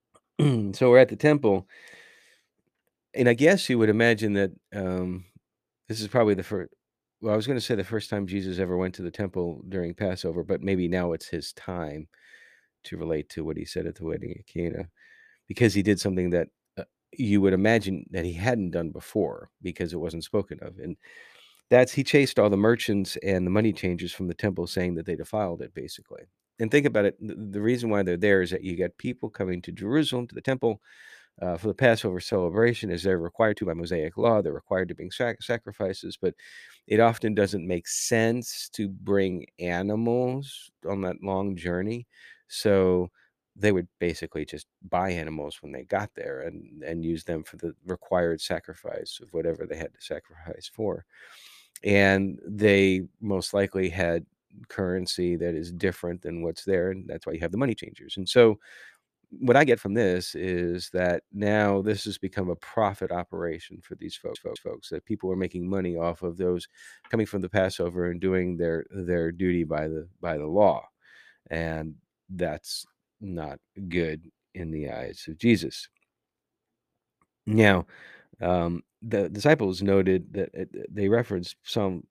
so we're at the temple, and I guess you would imagine that um, this is probably the first. Well, I was going to say the first time Jesus ever went to the temple during Passover, but maybe now it's his time to relate to what he said at the wedding at Cana, because he did something that uh, you would imagine that he hadn't done before, because it wasn't spoken of, and that's he chased all the merchants and the money changers from the temple, saying that they defiled it, basically. And think about it. The reason why they're there is that you get people coming to Jerusalem to the temple uh, for the Passover celebration, as they're required to by Mosaic law. They're required to bring sac- sacrifices, but it often doesn't make sense to bring animals on that long journey. So they would basically just buy animals when they got there and and use them for the required sacrifice of whatever they had to sacrifice for. And they most likely had currency that is different than what's there and that's why you have the money changers and so what i get from this is that now this has become a profit operation for these folks that people are making money off of those coming from the passover and doing their their duty by the by the law and that's not good in the eyes of jesus now um the disciples noted that they referenced Psalm